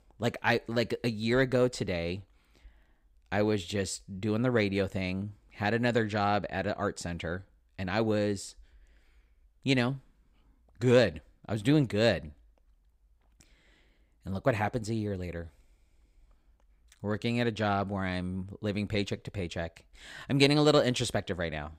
like i like a year ago today i was just doing the radio thing had another job at an art center and i was you know good i was doing good and look what happens a year later working at a job where i'm living paycheck to paycheck i'm getting a little introspective right now